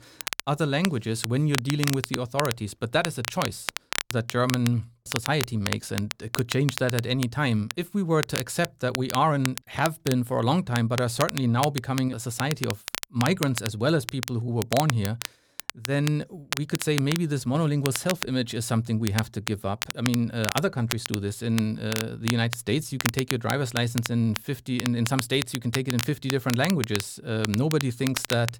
other languages when you're dealing with the authorities but that is a choice that German society makes and it could change that at any time. If we were to accept that we are and have been for a long time, but are certainly now becoming a society of migrants as well as people who were born here, then we could say maybe this monolingual self image is something we have to give up. I mean, uh, other countries do this. In uh, the United States, you can take your driver's license in 50, in, in some states, you can take it in 50 different languages. Um, nobody thinks that